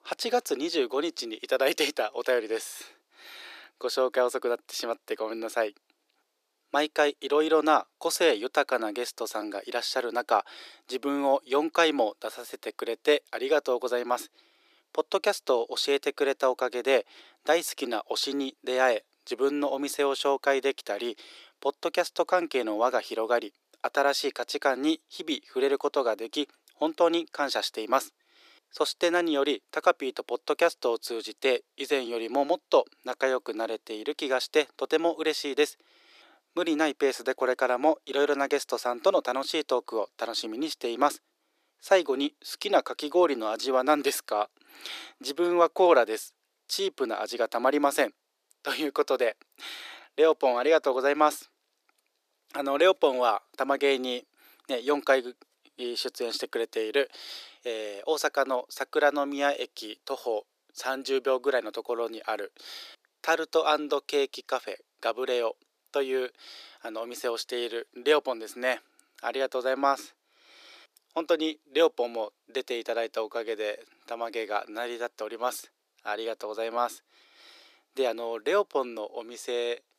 8月25日に頂い,いていたお便りですご紹介遅くなってしまってごめんなさい毎回いろいろな個性豊かなゲストさんがいらっしゃる中自分を4回も出させてくれてありがとうございますポッドキャストを教えてくれたおかげで大好きな推しに出会え自分のお店を紹介できたりポッドキャスト関係の輪が広がり新しい価値観に日々触れることができ本当に感謝しています。そして何より、タカピーとポッドキャストを通じて、以前よりももっと仲良くなれている気がして、とても嬉しいです。無理ないペースでこれからも、いろいろなゲストさんとの楽しいトークを楽しみにしています。最後に、好きなかき氷の味は何ですか自分はコーラです。チープな味がたまりません。ということで、レオポンありがとうございます。あのレオポンはタマゲイに、ね、4回…出演してくれている、えー、大阪の桜宮駅徒歩30秒ぐらいのところにあるタルトケーキカフェガブレオというお店をしているレオポンですすねありがとうございます本当にレオポンも出ていただいたおかげで玉毛が成り立っておりますありがとうございますであのレオポンのお店